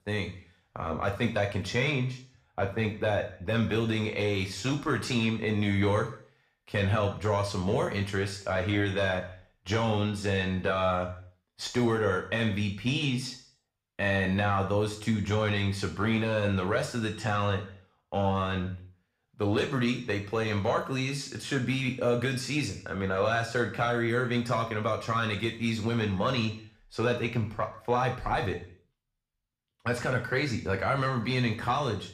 thing. Um, I think that can change. I think that them building a super team in New York can help draw some more interest. I hear that. Jones and uh, Stewart are MVPs. And now those two joining Sabrina and the rest of the talent on the Liberty. They play in Barclays. It should be a good season. I mean, I last heard Kyrie Irving talking about trying to get these women money so that they can pro- fly private. That's kind of crazy. Like, I remember being in college